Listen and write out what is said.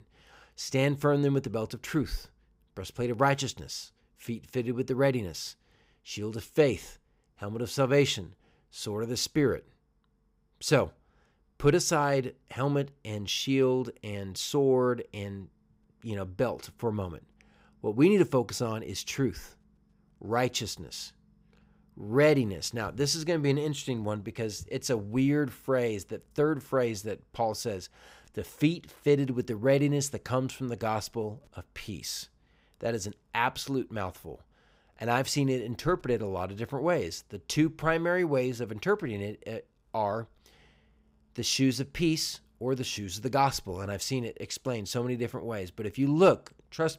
stand firm then with the belt of truth breastplate of righteousness feet fitted with the readiness shield of faith helmet of salvation sword of the spirit so put aside helmet and shield and sword and you know belt for a moment what we need to focus on is truth righteousness Readiness. Now, this is going to be an interesting one because it's a weird phrase. That third phrase that Paul says, the feet fitted with the readiness that comes from the gospel of peace. That is an absolute mouthful. And I've seen it interpreted a lot of different ways. The two primary ways of interpreting it are the shoes of peace or the shoes of the gospel. And I've seen it explained so many different ways. But if you look, trust